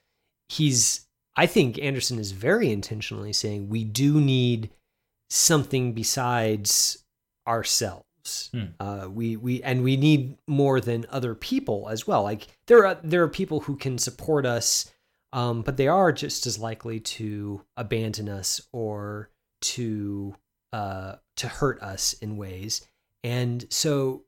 he's i think anderson is very intentionally saying we do need something besides ourselves hmm. uh we we and we need more than other people as well like there are there are people who can support us um but they are just as likely to abandon us or to uh to hurt us in ways and so